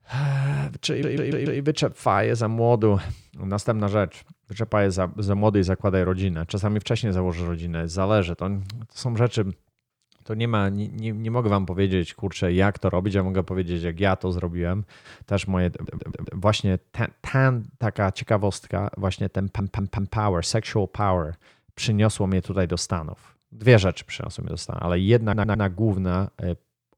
Czyli wyczep za młodu. Następna rzecz. Wyczep za, za młody i zakładaj rodzinę. Czasami wcześniej założysz rodzinę, zależy. To, to są rzeczy, to nie ma. Nie, nie, nie mogę wam powiedzieć, kurczę, jak to robić. Ja mogę powiedzieć, jak ja to zrobiłem. Też moje, właśnie ta ciekawostka, właśnie ten power, sexual power, przyniosło mnie tutaj do Stanów. Dwie rzeczy przyniosły mnie do Stanów, ale jedna główna,